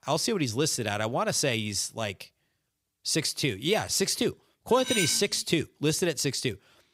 I'll see what he's listed at. I want to say he's like 6'2. Yeah, 6'2. Cole Anthony's 6'2. Listed at 6'2.